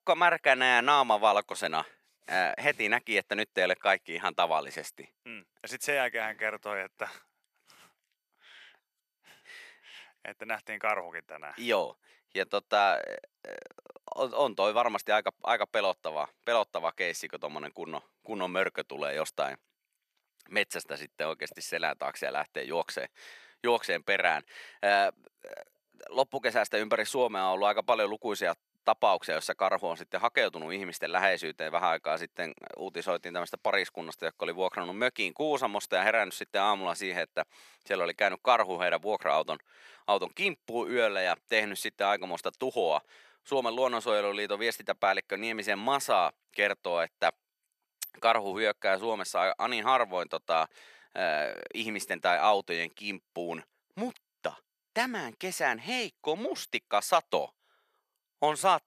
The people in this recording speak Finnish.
märkänä ja naama valkoisena. Äh, heti näki, että nyt ei ole kaikki ihan tavallisesti. Mm. Ja sitten sen jälkeen hän kertoi, että... että nähtiin karhukin tänään. Joo. Ja tota, on, on, toi varmasti aika, aika pelottava, pelottava keissi, kun on kunno, kunnon, mörkö tulee jostain metsästä sitten oikeasti selän taakse ja lähtee juokseen juokseen perään. Loppukesästä ympäri Suomea on ollut aika paljon lukuisia tapauksia, jossa karhu on sitten hakeutunut ihmisten läheisyyteen. Vähän aikaa sitten uutisoitiin tämmöistä pariskunnasta, joka oli vuokrannut mökiin Kuusamosta ja herännyt sitten aamulla siihen, että siellä oli käynyt karhu heidän vuokra-auton auton kimppuun yöllä ja tehnyt sitten aikamoista tuhoa. Suomen luonnonsuojeluliiton viestintäpäällikkö Niemisen Masa kertoo, että karhu hyökkää Suomessa ani niin harvoin tota, ihmisten tai autojen kimppuun. Mutta tämän kesän heikko sato on